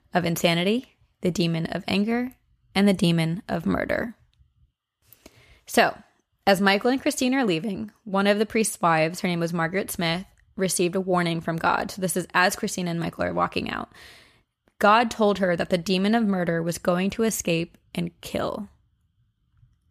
of insanity the demon of anger and the demon of murder so as michael and christine are leaving one of the priest's wives her name was margaret smith received a warning from god so this is as christine and michael are walking out god told her that the demon of murder was going to escape and kill